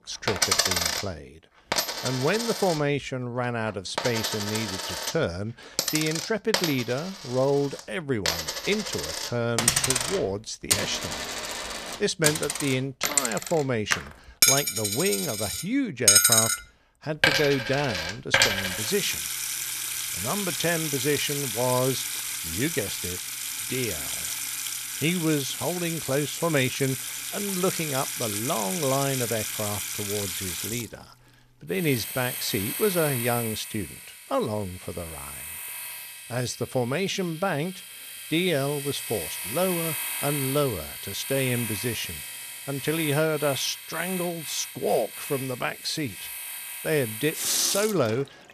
trick had been played. And when the formation ran out of space and needed to turn, the intrepid leader rolled everyone into a turn towards the echelon. This meant that the entire formation, like the wing of a huge aircraft, had to go down to stay in position. The number 10 position was, you guessed it, DL. He was holding close formation and looking up the long line of aircraft towards his leader, but in his back seat was a young student, along for the ride. As the formation banked, D.L. was forced lower and lower to stay in position, until he heard a strangled squawk from the back seat. They had dipped so low